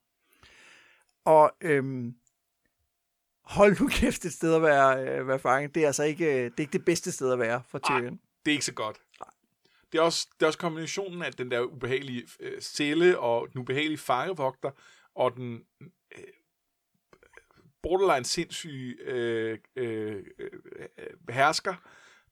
Og øhm, hold nu kæft et sted at være, øh, være fanget, det er altså ikke det, er ikke det bedste sted at være for Tyrion. Det er ikke så godt. Det er, også, det er også kombinationen af den der ubehagelige celle og den ubehagelige fangevogter og den... Bortelegn sindssygt øh, øh, hersker.